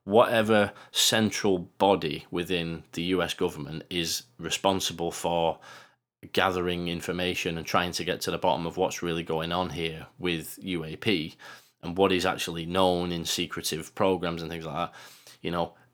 whatever central body within the US government is responsible for gathering information and trying to get to the bottom of what's really going on here with UAP and what is actually known in secretive programs and things like that, you know,